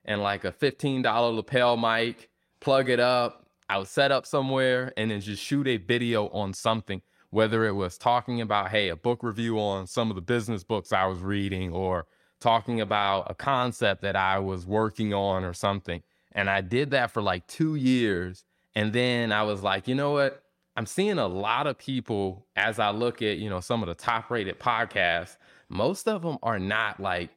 and like a 15 dollar lapel mic plug it up i would set up somewhere and then just shoot a video on something whether it was talking about hey a book review on some of the business books i was reading or talking about a concept that i was working on or something and i did that for like two years and then i was like you know what i'm seeing a lot of people as i look at you know some of the top rated podcasts most of them are not like